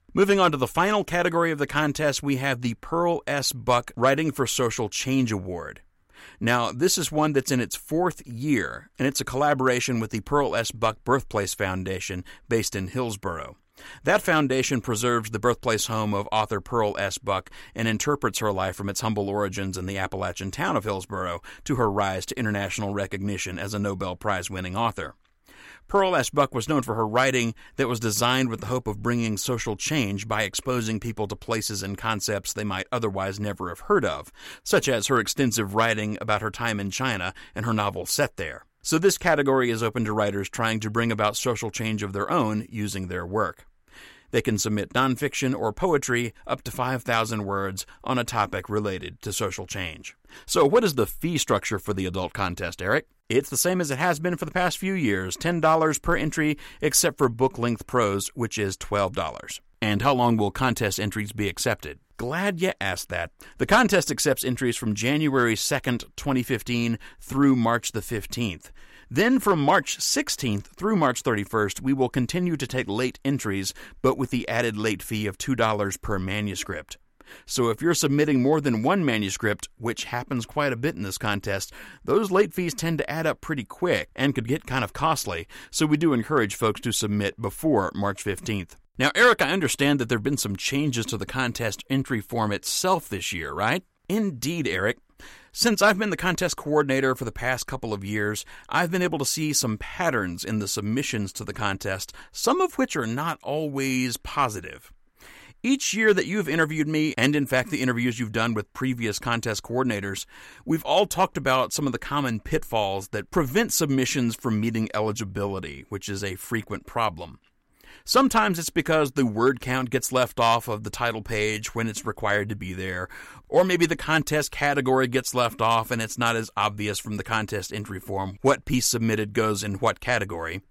Moving on to the final category of the contest, we have the Pearl S. Buck Writing for Social Change Award. Now, this is one that's in its fourth year, and it's a collaboration with the Pearl S. Buck Birthplace Foundation, based in Hillsboro. That foundation preserves the birthplace home of author Pearl S. Buck and interprets her life from its humble origins in the Appalachian town of Hillsborough to her rise to international recognition as a Nobel Prize winning author. Pearl S. Buck was known for her writing that was designed with the hope of bringing social change by exposing people to places and concepts they might otherwise never have heard of, such as her extensive writing about her time in China and her novel Set There. So this category is open to writers trying to bring about social change of their own using their work. They can submit nonfiction or poetry up to 5,000 words on a topic related to social change. So, what is the fee structure for the adult contest, Eric? It's the same as it has been for the past few years $10 per entry, except for book length prose, which is $12. And how long will contest entries be accepted? Glad you asked that. The contest accepts entries from January 2nd, 2015 through March the 15th. Then from March 16th through March 31st, we will continue to take late entries, but with the added late fee of $2 per manuscript. So if you're submitting more than one manuscript, which happens quite a bit in this contest, those late fees tend to add up pretty quick and could get kind of costly. So we do encourage folks to submit before March 15th. Now, Eric, I understand that there have been some changes to the contest entry form itself this year, right? Indeed, Eric. Since I've been the contest coordinator for the past couple of years, I've been able to see some patterns in the submissions to the contest, some of which are not always positive. Each year that you've interviewed me, and in fact the interviews you've done with previous contest coordinators, we've all talked about some of the common pitfalls that prevent submissions from meeting eligibility, which is a frequent problem. Sometimes it's because the word count gets left off of the title page when it's required to be there. Or maybe the contest category gets left off and it's not as obvious from the contest entry form what piece submitted goes in what category.